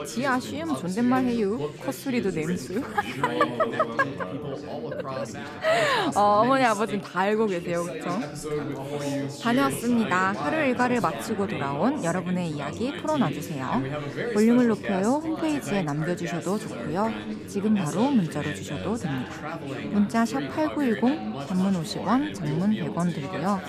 존댓말 해유 콧소리도 냄스. 어, 어머니, 아버지는 다 알고 계세요, 그쵸? 다녀왔습니다. 하루 일과를 마치고 돌아온 여러분의 이야기 풀어놔주세요. 볼륨을 높여요. 홈페이지에 남겨주셔도 좋고요. 지금 바로 문자로 주셔도 됩니다. 문자 샵 8910, 단문 50원, 장문 100원 들고요.